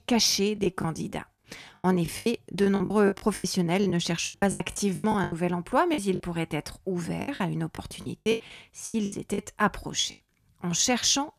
caché des candidats. En effet, de nombreux professionnels ne cherchent pas activement un nouvel emploi, mais ils pourraient être ouverts à une opportunité s'ils étaient approchés. En cherchant